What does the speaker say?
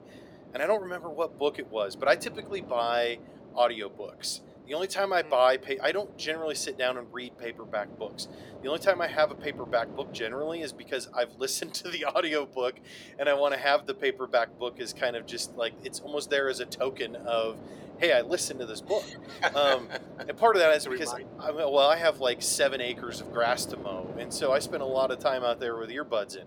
and I don't remember what book it was, but I typically buy audiobooks. The only time I mm-hmm. buy pa- I don't generally sit down and read paperback books. The only time I have a paperback book generally is because I've listened to the audiobook and I want to have the paperback book is kind of just like it's almost there as a token of Hey, I listened to this book, um, and part of that is because I, I'm, well, I have like seven acres of grass to mow, and so I spent a lot of time out there with earbuds in.